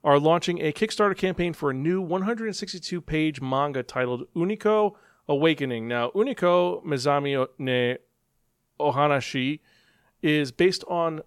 are launching a Kickstarter campaign for a new 162-page manga titled Unico Awakening. Now, Unico Mizami ne Ohanashi is based on